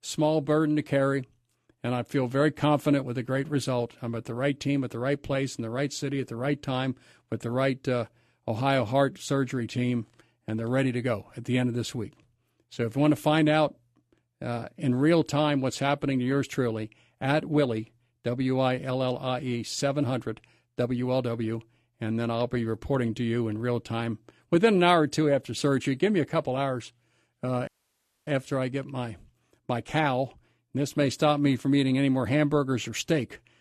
small burden to carry. And I feel very confident with a great result. I'm at the right team, at the right place, in the right city, at the right time, with the right uh, Ohio heart surgery team. And they're ready to go at the end of this week. So if you want to find out uh, in real time what's happening to yours truly, at Willie, W I L L I E, 700 W L W, and then I'll be reporting to you in real time within an hour or two after surgery. Give me a couple hours uh, after I get my, my cow. And this may stop me from eating any more hamburgers or steak, uh,